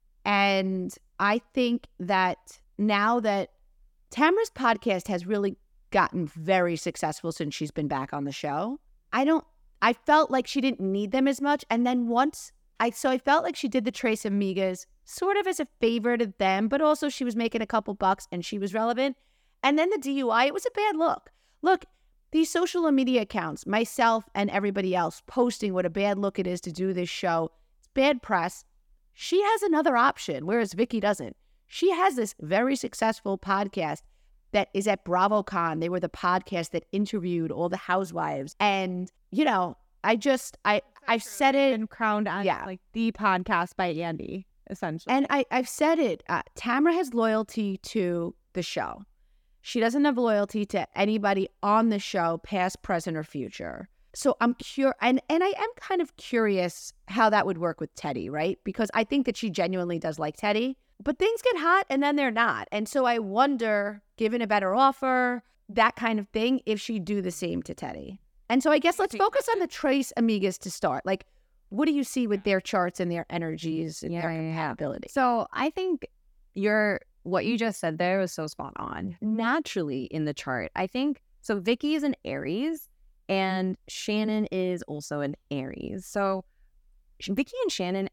and i think that now that tamara's podcast has really gotten very successful since she's been back on the show i don't i felt like she didn't need them as much and then once I, so I felt like she did the Trace Amigas sort of as a favor to them, but also she was making a couple bucks and she was relevant. And then the DUI—it was a bad look. Look, these social media accounts, myself and everybody else, posting what a bad look it is to do this show. It's bad press. She has another option, whereas Vicky doesn't. She has this very successful podcast that is at BravoCon. They were the podcast that interviewed all the housewives, and you know i just i That's i've true. said it and crowned on yeah. like the podcast by andy essentially and i have said it uh, tamara has loyalty to the show she doesn't have loyalty to anybody on the show past present or future so i'm sure and and i am kind of curious how that would work with teddy right because i think that she genuinely does like teddy but things get hot and then they're not and so i wonder given a better offer that kind of thing if she do the same to teddy and so I guess let's focus on the Trace Amigas to start. Like, what do you see with their charts and their energies and yeah, their compatibility? Yeah. So I think your what you just said there was so spot on. Naturally, in the chart, I think so. Vicky is an Aries, and Shannon is also an Aries. So Vicky and Shannon